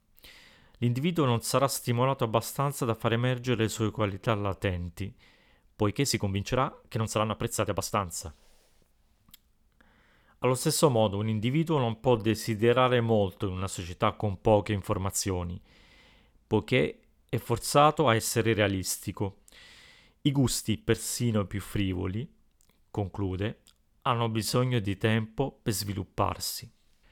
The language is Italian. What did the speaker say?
l'individuo non sarà stimolato abbastanza da far emergere le sue qualità latenti, poiché si convincerà che non saranno apprezzate abbastanza. Allo stesso modo un individuo non può desiderare molto in una società con poche informazioni, poiché è forzato a essere realistico. I gusti persino più frivoli, conclude, hanno bisogno di tempo per svilupparsi.